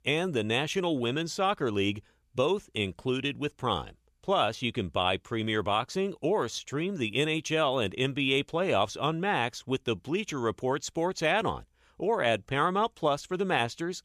and the National Women's Soccer League, both included with Prime. Plus, you can buy Premier Boxing or stream the NHL and NBA playoffs on Max with the Bleacher Report Sports add-on or add Paramount Plus for the Masters